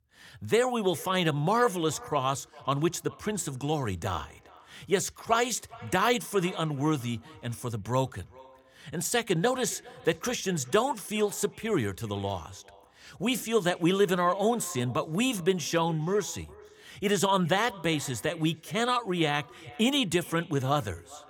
There, we will find a marvelous cross on which the Prince of Glory died. Yes, Christ died for the unworthy and for the broken. And second, notice that Christians don't feel superior to the lost. We feel that we live in our own sin, but we've been shown mercy. It is on that basis that we cannot react any different with others.